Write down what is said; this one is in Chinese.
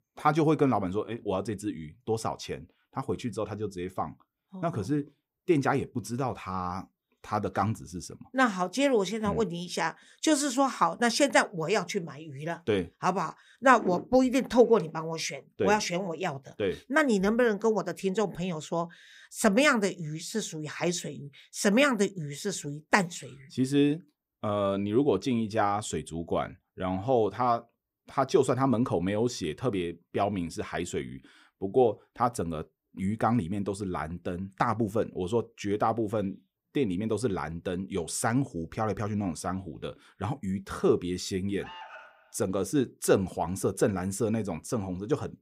他就会跟老板说：“哎、欸，我要这只鱼多少钱？”他回去之后，他就直接放、哦，那可是店家也不知道他。它的缸子是什么？那好，接着我现在问你一下、嗯，就是说好，那现在我要去买鱼了，对，好不好？那我不一定透过你帮我选，我要选我要的。对，那你能不能跟我的听众朋友说，什么样的鱼是属于海水鱼，什么样的鱼是属于淡水鱼？其实，呃，你如果进一家水族馆，然后他他就算他门口没有写特别标明是海水鱼，不过他整个鱼缸里面都是蓝灯，大部分我说绝大部分。店里面都是蓝灯，有珊瑚飘来飘去那种珊瑚的，然后鱼特别鲜艳，整个是正黄色、正蓝色那种、正红色，就很